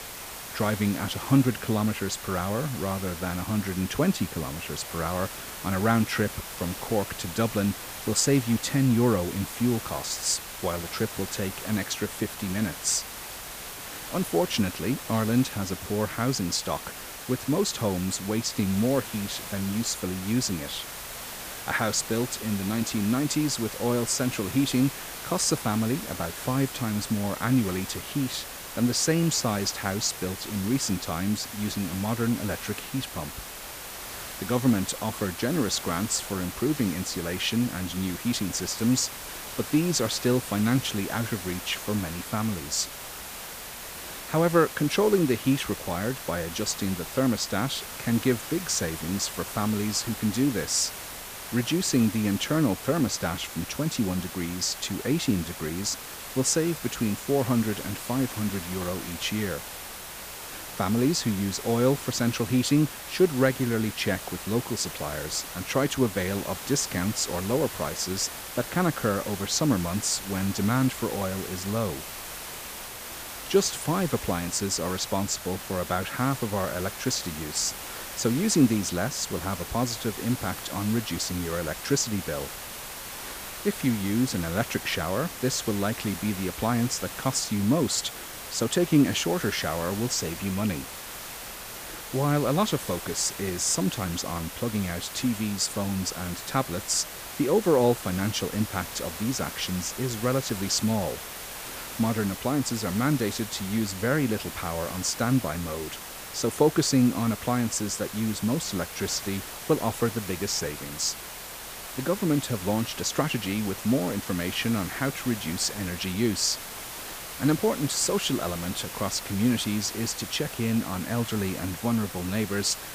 Driving at 100 km per hour rather than 120 km per hour on a round trip from Cork to Dublin will save you 10 euro in fuel costs, while the trip will take an extra 50 minutes. Unfortunately, Ireland has a poor housing stock, with most homes wasting more heat than usefully using it. A house built in the 1990s with oil central heating costs a family about five times more annually to heat than the same sized house built in recent times using a modern electric heat pump. The government offer generous grants for improving insulation and new heating systems, but these are still financially out of reach for many families. However, controlling the heat required by adjusting the thermostat can give big savings for families who can do this. Reducing the internal thermostat from 21 degrees to 18 degrees will save between 400 and 500 euro each year. Families who use oil for central heating should regularly check with local suppliers and try to avail of discounts or lower prices that can occur over summer months when demand for oil is low. Just five appliances are responsible for about half of our electricity use, so using these less will have a positive impact on reducing your electricity bill. If you use an electric shower, this will likely be the appliance that costs you most, so taking a shorter shower will save you money. While a lot of focus is sometimes on plugging out TVs, phones, and tablets, the overall financial impact of these actions is relatively small. Modern appliances are mandated to use very little power on standby mode, so focusing on appliances that use most electricity will offer the biggest savings. The government have launched a strategy with more information on how to reduce energy use. An important social element across communities is to check in on elderly and vulnerable neighbors